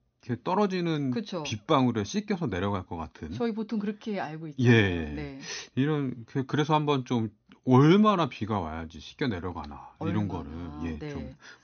떨어지는 그쵸. 빗방울에 씻겨서 내려갈 것 같은. 저희 보통 그렇게 알고 있죠. 예. 네. 이런, 그래서 한번 좀 얼마나 비가 와야지 씻겨 내려가나 이런 얼마나. 거를 예, 네. 좀